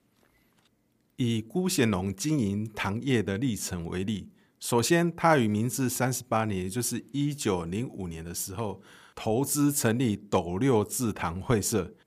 。以辜显龙经营糖业的历程为例，首先他于明治三十八年，也就是一九零五年的时候。投资成立斗六制糖会社